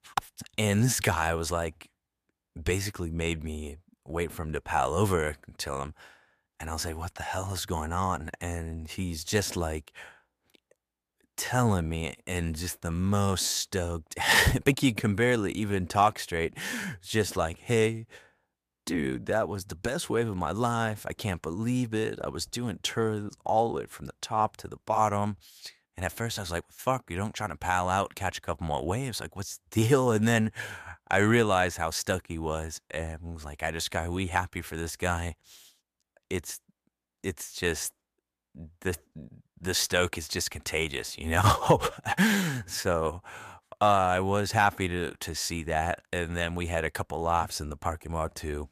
and this guy was like basically made me wait for him to pal over and tell him and i'll like, say what the hell is going on and he's just like Telling me, and just the most stoked. I think you can barely even talk straight. Just like, hey, dude, that was the best wave of my life. I can't believe it. I was doing turns all the way from the top to the bottom. And at first, I was like, well, fuck, you don't try to pal out, catch a couple more waves. Like, what's the deal? And then I realized how stuck he was and was like, I just got we happy for this guy. it's It's just the. The stoke is just contagious, you know? so uh, I was happy to, to see that. And then we had a couple laughs in the parking lot, too,